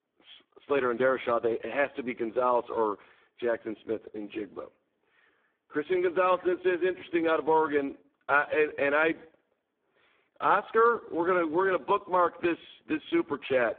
Slater and Derishaw. They It has to be Gonzalez or Jackson Smith and Jigba. Christian Gonzalez. Then says interesting out of Oregon. I, and, and I. Oscar, we're going to we're going to bookmark this this super chat